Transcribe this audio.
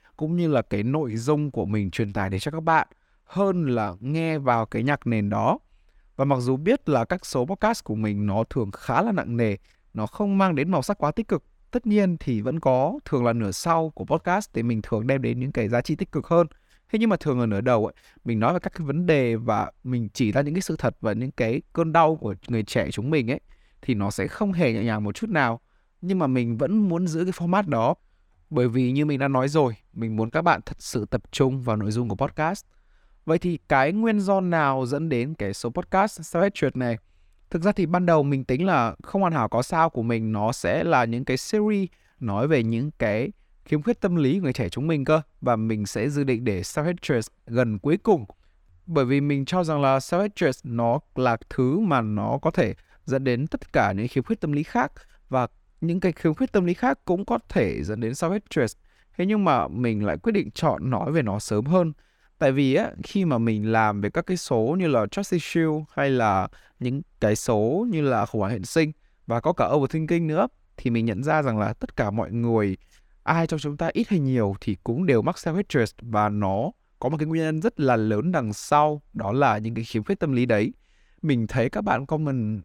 cũng như là cái nội dung của mình truyền tải để cho các bạn hơn là nghe vào cái nhạc nền đó và mặc dù biết là các số podcast của mình nó thường khá là nặng nề nó không mang đến màu sắc quá tích cực tất nhiên thì vẫn có thường là nửa sau của podcast thì mình thường đem đến những cái giá trị tích cực hơn thế nhưng mà thường ở nửa đầu ấy, mình nói về các cái vấn đề và mình chỉ ra những cái sự thật và những cái cơn đau của người trẻ của chúng mình ấy thì nó sẽ không hề nhẹ nhàng một chút nào nhưng mà mình vẫn muốn giữ cái format đó bởi vì như mình đã nói rồi mình muốn các bạn thật sự tập trung vào nội dung của podcast vậy thì cái nguyên do nào dẫn đến cái số podcast sao hết này Thực ra thì ban đầu mình tính là không hoàn hảo có sao của mình nó sẽ là những cái series nói về những cái khiếm khuyết tâm lý của người trẻ chúng mình cơ và mình sẽ dự định để sau hết stress gần cuối cùng bởi vì mình cho rằng là stress nó là thứ mà nó có thể dẫn đến tất cả những khiếm khuyết tâm lý khác và những cái khiếm khuyết tâm lý khác cũng có thể dẫn đến stress. Thế nhưng mà mình lại quyết định chọn nói về nó sớm hơn. Tại vì á, khi mà mình làm về các cái số như là trust issue hay là những cái số như là khủng hoảng hiện sinh và có cả overthinking nữa thì mình nhận ra rằng là tất cả mọi người ai trong chúng ta ít hay nhiều thì cũng đều mắc self-hatred và nó có một cái nguyên nhân rất là lớn đằng sau đó là những cái khiếm khuyết tâm lý đấy. Mình thấy các bạn comment